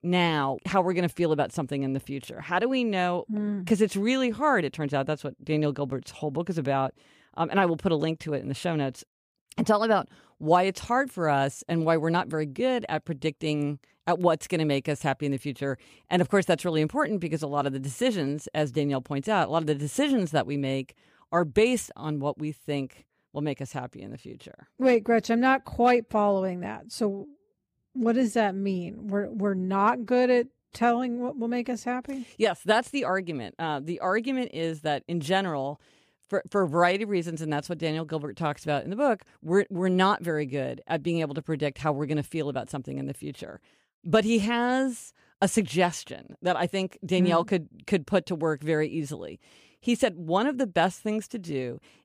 now how we're going to feel about something in the future? how do we know? because mm. it's really hard. it turns out that's what daniel gilbert's whole book is about. Um, and i will put a link to it in the show notes. It's all about why it's hard for us and why we're not very good at predicting at what's going to make us happy in the future. And of course, that's really important because a lot of the decisions, as Danielle points out, a lot of the decisions that we make are based on what we think will make us happy in the future. Wait, Gretchen, I'm not quite following that. So what does that mean? We're, we're not good at telling what will make us happy? Yes, that's the argument. Uh, the argument is that in general... For, for a variety of reasons, and that's what Daniel Gilbert talks about in the book we're we're not very good at being able to predict how we're going to feel about something in the future, but he has a suggestion that I think danielle mm-hmm. could could put to work very easily. He said, one of the best things to do